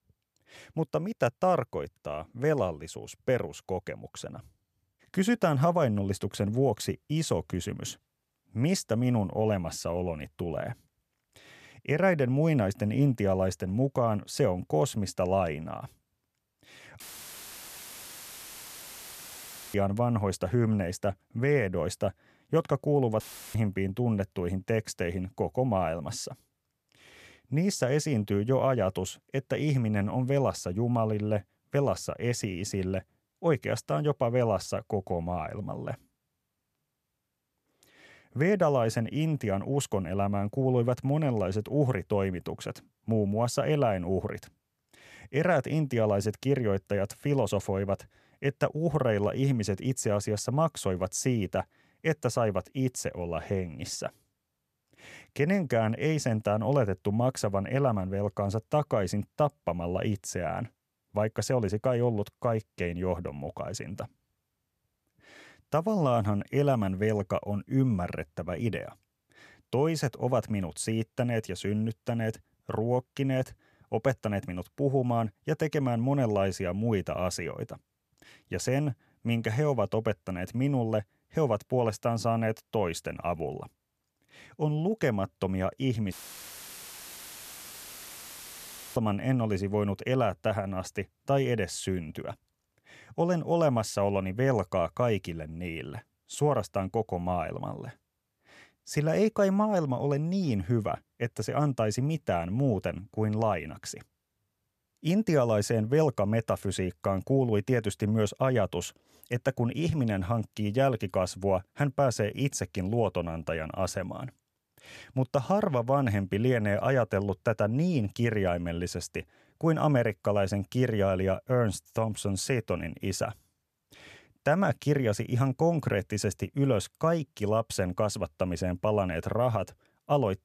Mutta mitä tarkoittaa velallisuus peruskokemuksena? Kysytään havainnollistuksen vuoksi iso kysymys. Mistä minun olemassaoloni tulee? Eräiden muinaisten intialaisten mukaan se on kosmista lainaa. Intian vanhoista hymneistä, vedoista jotka kuuluvat vanhimpiin tunnettuihin teksteihin koko maailmassa. Niissä esiintyy jo ajatus, että ihminen on velassa Jumalille, velassa esiisille, oikeastaan jopa velassa koko maailmalle. Vedalaisen Intian uskon elämään kuuluivat monenlaiset uhritoimitukset, muun muassa eläinuhrit. Eräät intialaiset kirjoittajat filosofoivat, että uhreilla ihmiset itse asiassa maksoivat siitä, että saivat itse olla hengissä. Kenenkään ei sentään oletettu maksavan elämänvelkaansa takaisin tappamalla itseään, vaikka se olisi kai ollut kaikkein johdonmukaisinta. Tavallaanhan velka on ymmärrettävä idea. Toiset ovat minut siittäneet ja synnyttäneet, ruokkineet, opettaneet minut puhumaan ja tekemään monenlaisia muita asioita. Ja sen, minkä he ovat opettaneet minulle, he ovat puolestaan saaneet toisten avulla. On lukemattomia ihmisiä, ilman en olisi voinut elää tähän asti tai edes syntyä. Olen olemassaoloni velkaa kaikille niille, suorastaan koko maailmalle. Sillä ei kai maailma ole niin hyvä, että se antaisi mitään muuten kuin lainaksi. Intialaiseen velkametafysiikkaan kuului tietysti myös ajatus, että kun ihminen hankkii jälkikasvua, hän pääsee itsekin luotonantajan asemaan. Mutta harva vanhempi lienee ajatellut tätä niin kirjaimellisesti kuin amerikkalaisen kirjailija Ernst Thompson Setonin isä. Tämä kirjasi ihan konkreettisesti ylös kaikki lapsen kasvattamiseen palaneet rahat